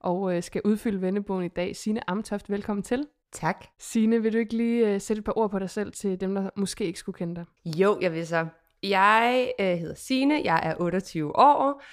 og øh, skal udfylde vendebogen i dag. Signe Amtoft, velkommen til. Tak. Sine, vil du ikke lige uh, sætte et par ord på dig selv til dem, der måske ikke skulle kende dig? Jo, jeg vil så. Jeg uh, hedder Sine, jeg er 28 år,